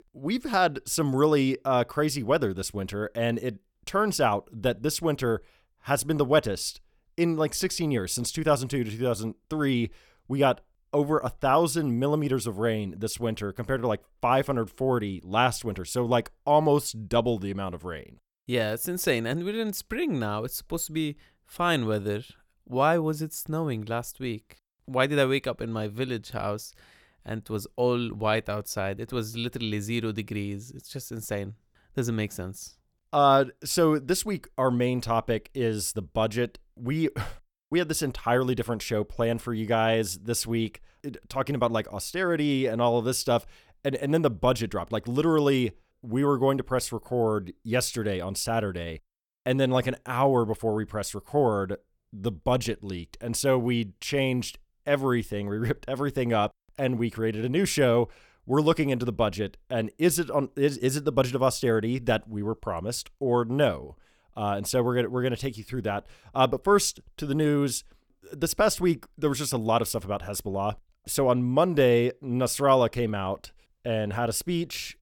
we've had some really uh, crazy weather this winter, and it turns out that this winter has been the wettest in like 16 years since 2002 to 2003. We got over a thousand millimeters of rain this winter compared to like 540 last winter, so like almost double the amount of rain. Yeah, it's insane. And we're in spring now. It's supposed to be fine weather. Why was it snowing last week? Why did I wake up in my village house, and it was all white outside? It was literally zero degrees. It's just insane. Doesn't make sense. Uh, so this week our main topic is the budget. We, we had this entirely different show planned for you guys this week, talking about like austerity and all of this stuff, and and then the budget dropped. Like literally. We were going to press record yesterday on Saturday. And then like an hour before we pressed record, the budget leaked. And so we changed everything. We ripped everything up, and we created a new show. We're looking into the budget. and is it on is, is it the budget of austerity that we were promised? or no? Uh, and so we're gonna we're gonna take you through that. Uh, but first to the news. this past week, there was just a lot of stuff about Hezbollah. So on Monday, Nasrallah came out and had a speech.